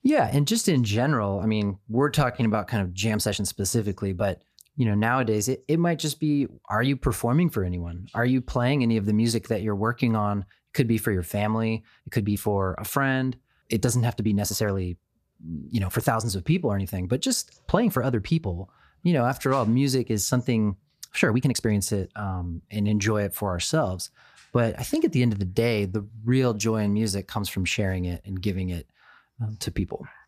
yeah and just in general i mean we're talking about kind of jam sessions specifically but you know nowadays it, it might just be are you performing for anyone are you playing any of the music that you're working on it could be for your family it could be for a friend it doesn't have to be necessarily you know for thousands of people or anything but just playing for other people you know after all music is something sure we can experience it um, and enjoy it for ourselves but i think at the end of the day the real joy in music comes from sharing it and giving it um, to people